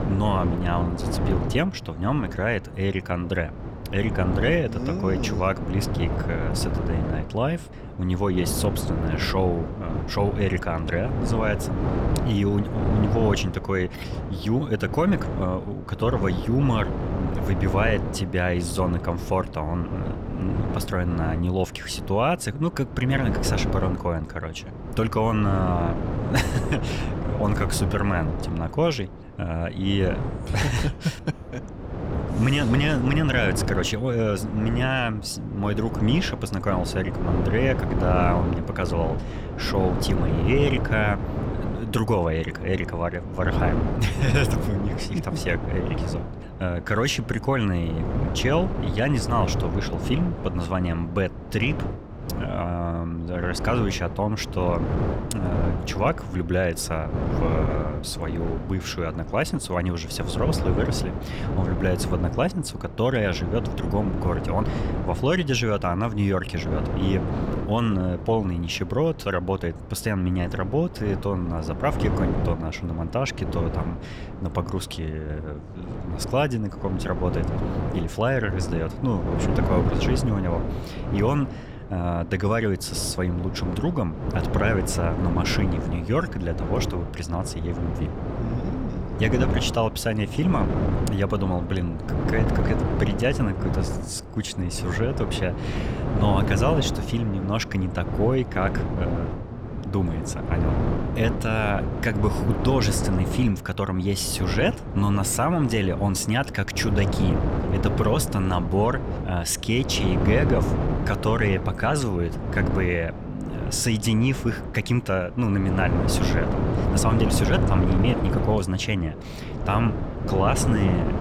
Но меня он зацепил тем, что в нем играет Эрик Андре. Эрик Андре mm-hmm. это такой чувак, близкий к Saturday Night Live. У него есть собственное шоу, э, шоу Эрика Андре, называется. И у, у него очень такой ю, это комик, у которого юмор выбивает тебя из зоны комфорта. Он построен на неловких ситуациях. Ну, как примерно как Саша Барон Коэн, короче. Только он он как Супермен, темнокожий и мне, мне, мне, нравится, короче, меня мой друг Миша познакомился с Эриком Андрея, когда он мне показывал шоу Тима и Эрика, другого Эрика, Эрика Варахайма, у них там все Эрики зовут. Короче, прикольный чел. Я не знал, что вышел фильм под названием "Bad Trip", рассказывающий о том, что чувак влюбляется в свою бывшую одноклассницу, они уже все взрослые, выросли, он влюбляется в одноклассницу, которая живет в другом городе. Он во Флориде живет, а она в Нью-Йорке живет. И он полный нищеброд, работает, постоянно меняет работы, то на заправке какой-нибудь, то на шиномонтажке, то там на погрузке на складе на каком-нибудь работает, или флайеры раздает. Ну, в общем, такой образ жизни у него. И он договаривается со своим лучшим другом отправиться на машине в Нью-Йорк для того, чтобы признаться ей в любви. Mm-hmm. Я когда прочитал описание фильма, я подумал, блин, какая-то какая бредятина, какой-то скучный сюжет вообще, но оказалось, что фильм немножко не такой, как э, думается о нем. Это как бы художественный фильм, в котором есть сюжет, но на самом деле он снят как чудаки. Это просто набор э, скетчей и гэгов, которые показывают, как бы э, соединив их каким-то ну, номинально сюжетом. На самом деле сюжет там не имеет никакого значения. Там... Классные